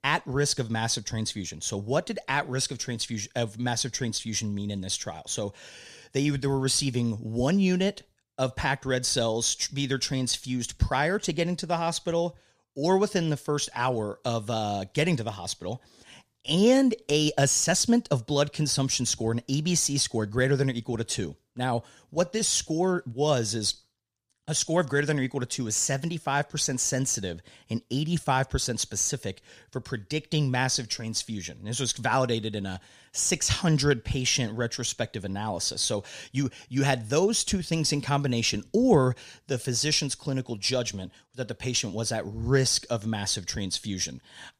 at risk of massive transfusion. So, what did at risk of transfusion of massive transfusion mean in this trial? So, they were receiving one unit of packed red cells, be either transfused prior to getting to the hospital or within the first hour of uh, getting to the hospital, and a assessment of blood consumption score, an ABC score greater than or equal to two. Now, what this score was is. A score of greater than or equal to two is 75 percent sensitive and 85 percent specific for predicting massive transfusion. This was validated in a 600-patient retrospective analysis. So you, you had those two things in combination, or the physician's clinical judgment that the patient was at risk of massive transfusion.